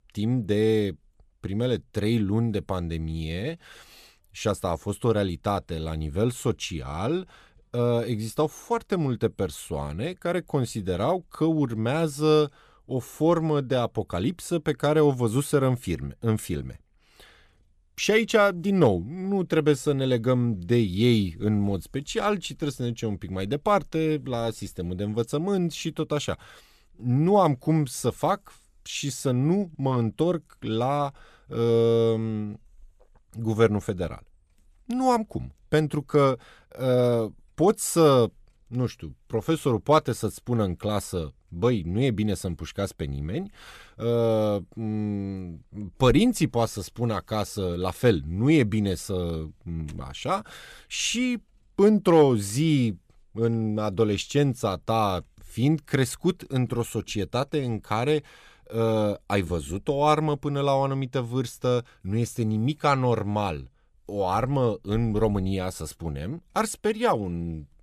timp de primele trei luni de pandemie, și asta a fost o realitate la nivel social, existau foarte multe persoane care considerau că urmează o formă de apocalipsă pe care o văzuseră în filme. Și aici, din nou, nu trebuie să ne legăm de ei în mod special, ci trebuie să ne ducem un pic mai departe la sistemul de învățământ și tot așa. Nu am cum să fac și să nu mă întorc la uh, Guvernul Federal. Nu am cum, pentru că uh, pot să... Nu știu, profesorul poate să-ți spună în clasă, băi, nu e bine să împușcați pe nimeni. Părinții poate să spună acasă, la fel nu e bine să așa. Și într-o zi, în adolescența ta fiind crescut într-o societate în care uh, ai văzut o armă până la o anumită vârstă, nu este nimic anormal o armă în România, să spunem, ar speria un